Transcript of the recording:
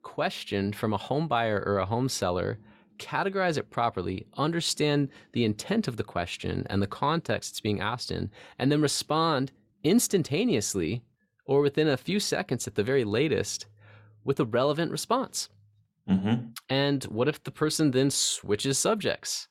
question from a home buyer or a home seller, categorize it properly, understand the intent of the question and the context it's being asked in, and then respond instantaneously or within a few seconds at the very latest with a relevant response. Mm-hmm. And what if the person then switches subjects